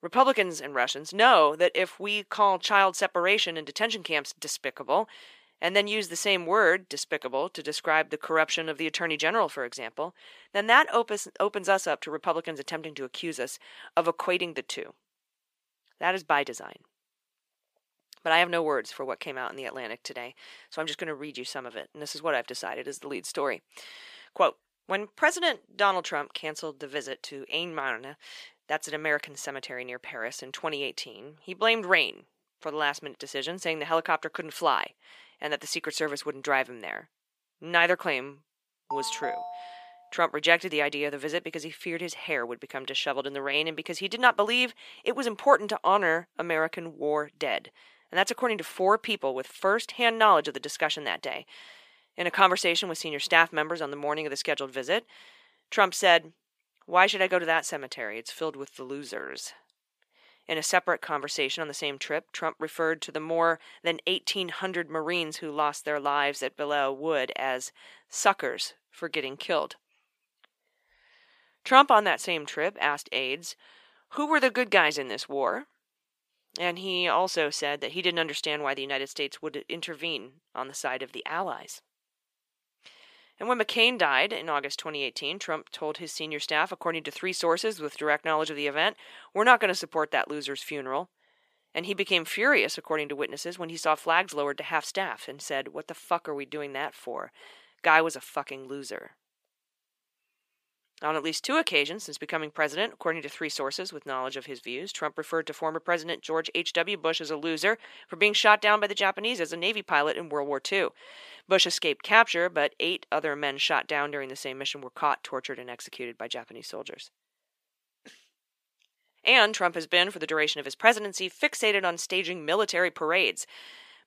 Republicans and Russians know that if we call child separation and detention camps despicable. And then use the same word, despicable, to describe the corruption of the attorney general, for example, then that opus opens us up to Republicans attempting to accuse us of equating the two. That is by design. But I have no words for what came out in the Atlantic today, so I'm just going to read you some of it. And this is what I've decided is the lead story. Quote When President Donald Trump canceled the visit to Ain Marne, that's an American cemetery near Paris, in 2018, he blamed rain for the last minute decision, saying the helicopter couldn't fly and that the secret service wouldn't drive him there neither claim was true trump rejected the idea of the visit because he feared his hair would become disheveled in the rain and because he did not believe it was important to honor american war dead and that's according to four people with first hand knowledge of the discussion that day in a conversation with senior staff members on the morning of the scheduled visit trump said why should i go to that cemetery it's filled with the losers in a separate conversation on the same trip, Trump referred to the more than 1,800 Marines who lost their lives at Belleau Wood as suckers for getting killed. Trump, on that same trip, asked aides who were the good guys in this war, and he also said that he didn't understand why the United States would intervene on the side of the Allies. And when McCain died in August 2018, Trump told his senior staff, according to three sources with direct knowledge of the event, we're not going to support that loser's funeral. And he became furious, according to witnesses, when he saw flags lowered to half staff and said, What the fuck are we doing that for? Guy was a fucking loser. On at least two occasions since becoming president, according to three sources with knowledge of his views, Trump referred to former President George H.W. Bush as a loser for being shot down by the Japanese as a Navy pilot in World War II. Bush escaped capture, but eight other men shot down during the same mission were caught, tortured, and executed by Japanese soldiers. And Trump has been, for the duration of his presidency, fixated on staging military parades,